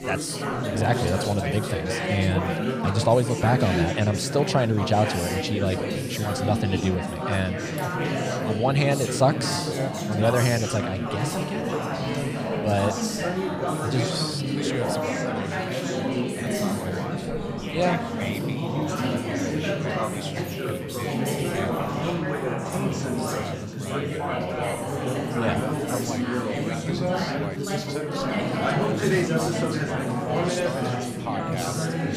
That's exactly. That's one of the big things. And I just always look back on that. And I'm still trying to reach out to her. And she, like, she wants nothing to do with me. And Eh. on one hand, it sucks. Yeah. On the other hand, it's like, I guess I get it. Yeah. But it just at least you have some kind of closure and it's not like, yeah, maybe, you know what I mean? And you, and at least you can admit and man up whatever it is that happened. We're not going to get into all that, but yeah, from like viewing you though, like I, I told you this kind of privately, like you started the podcast.